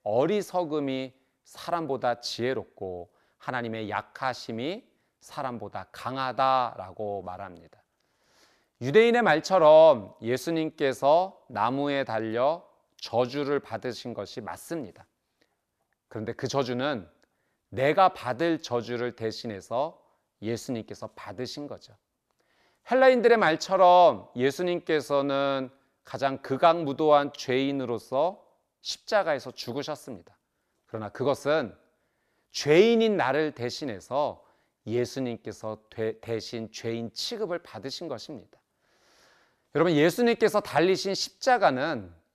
어리석음이 사람보다 지혜롭고 하나님의 약하심이 사람보다 강하다라고 말합니다. 유대인의 말처럼 예수님께서 나무에 달려 저주를 받으신 것이 맞습니다. 그런데 그 저주는 내가 받을 저주를 대신해서 예수님께서 받으신 거죠. 헬라인들의 말처럼 예수님께서는 가장 극악무도한 죄인으로서 십자가에서 죽으셨습니다. 그러나 그것은 죄인인 나를 대신해서 예수님께서 대신 죄인 취급을 받으신 것입니다. 여러분, 예수님께서 달리신 십자가는